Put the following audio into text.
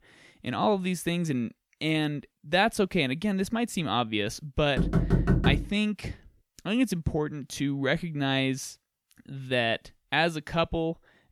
in all of these things. And, and that's okay. And again, this might seem obvious, but I think I think it's important to recognize that as a couple,